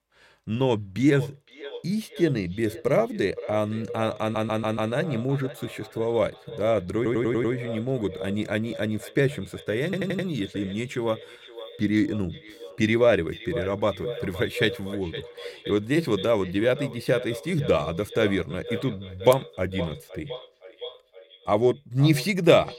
но без истины, без правды она, она не может существовать, да? Дрожжи не могут, они они они в спящем состоянии, если им нечего пере ну Переваривать, перерабатывать, превращать в воздух. И вот здесь вот, да, вот 9-й, 10 стих да, достоверно, и тут бам, 11-й. А вот не всегда